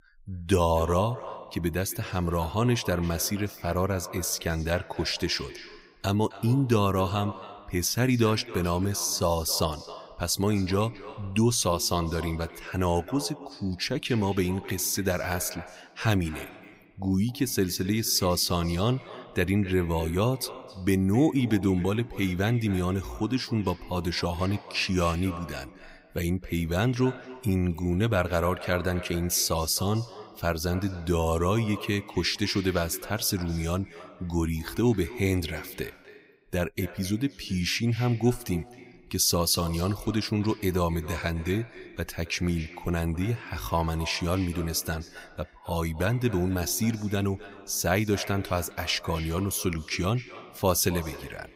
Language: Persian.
دارا که به دست همراهانش در مسیر فرار از اسکندر کشته شد اما این دارا هم پسری داشت به نام ساسان پس ما اینجا دو ساسان داریم و تناقض کوچک ما به این قصه در اصل همینه گویی که سلسله ساسانیان در این روایات به نوعی به دنبال پیوندی میان خودشون با پادشاهان کیانی بودن و این پیوند رو این گونه برقرار کردن که این ساسان فرزند دارایی که کشته شده و از ترس رومیان گریخته و به هند رفته در اپیزود پیشین هم گفتیم که ساسانیان خودشون رو ادامه دهنده و تکمیل کننده هخامنشیان می دونستن و پایبند به اون مسیر بودن و سعی داشتن تا از اشکانیان و سلوکیان فاصله بگیرند.